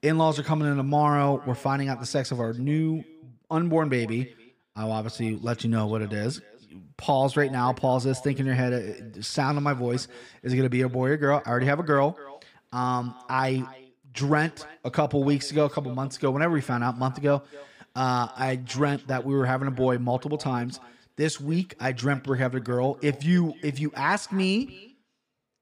In laws are coming in tomorrow. We're finding out the sex of our new unborn baby. I'll obviously let you know what it is. Pause right now. Pause this. Think in your head. The sound of my voice is it going to be a boy or a girl. I already have a girl. Um, I. Drent, a couple weeks ago a couple months ago whenever we found out a month ago uh, i dreamt that we were having a boy multiple times this week i dreamt we are have, have a girl if you if you ask me